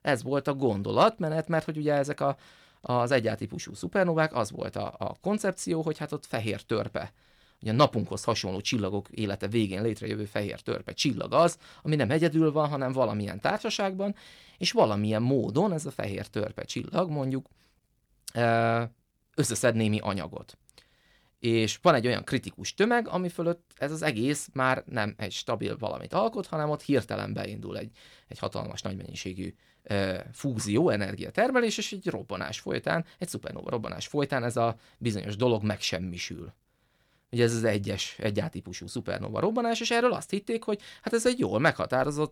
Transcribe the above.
Ez volt a gondolatmenet, mert hogy ugye ezek a az egyáltípusú szupernovák, az volt a, a koncepció, hogy hát ott fehér törpe, hogy a napunkhoz hasonló csillagok élete végén létrejövő fehér törpe csillag az, ami nem egyedül van, hanem valamilyen társaságban, és valamilyen módon ez a fehér törpe csillag mondjuk összeszed némi anyagot és van egy olyan kritikus tömeg, ami fölött ez az egész már nem egy stabil valamit alkot, hanem ott hirtelen beindul egy, egy hatalmas nagy mennyiségű fúzió, energiatermelés, és egy robbanás folytán, egy szupernova robbanás folytán ez a bizonyos dolog megsemmisül. Ugye ez az egyes, egyátípusú szupernova robbanás, és erről azt hitték, hogy hát ez egy jól